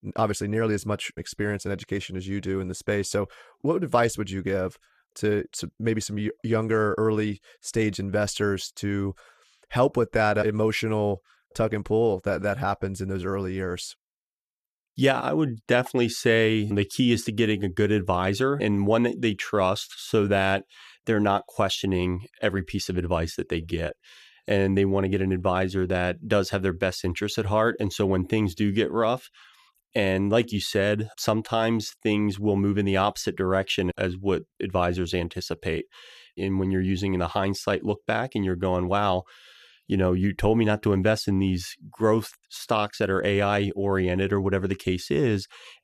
obviously nearly as much experience and education as you do in the space so what advice would you give to, to maybe some younger early stage investors to help with that emotional tug and pull that that happens in those early years yeah, I would definitely say the key is to getting a good advisor and one that they trust so that they're not questioning every piece of advice that they get. And they want to get an advisor that does have their best interests at heart. And so when things do get rough, and like you said, sometimes things will move in the opposite direction as what advisors anticipate. And when you're using the hindsight look back and you're going, wow you know you told me not to invest in these growth stocks that are ai oriented or whatever the case is